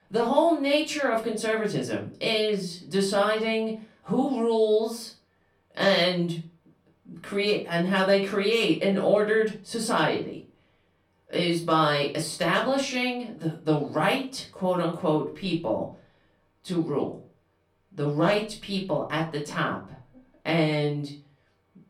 the whole nature of conservatism is deciding who rules and create and how they create an ordered society is by establishing the, the right, quote-unquote, "people to rule. the right people at the top, and